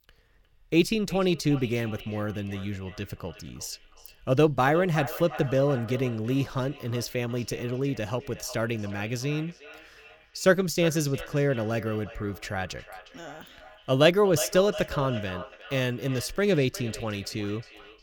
began with more than the usual difficulties. Although Byron had flipped the bill in getting Lee Hunt and his family to Italy to help with starting the magazine... Circumstances with Claire and Allegra would prove tragic. Ugh. Allegra was still at the convent, and in the spring of 1822,